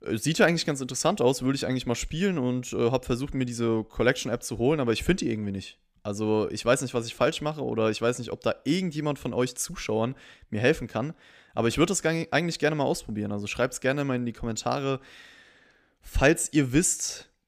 Sieht ja eigentlich ganz interessant aus, würde ich eigentlich mal spielen und äh, habe versucht, mir diese Collection-App zu holen, aber ich finde die irgendwie nicht. Also ich weiß nicht, was ich falsch mache oder ich weiß nicht, ob da irgendjemand von euch Zuschauern mir helfen kann. Aber ich würde das eigentlich gerne mal ausprobieren. Also schreibt es gerne mal in die Kommentare, falls ihr wisst,